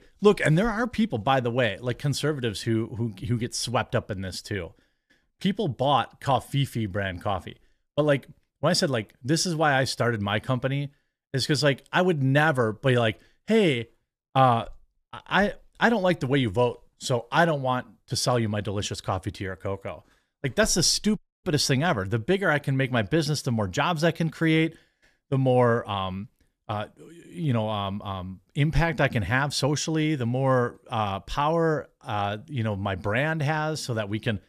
Look, and there are people, by the way, like conservatives who who who get swept up in this too. People bought coffee, fee brand coffee, but like when I said, like this is why I started my company is because like I would never be like, hey, uh, I I don't like the way you vote, so I don't want to sell you my delicious coffee to your cocoa. Like that's the stupidest thing ever. The bigger I can make my business, the more jobs I can create, the more um, uh, you know um, um, impact I can have socially, the more uh, power uh, you know my brand has, so that we can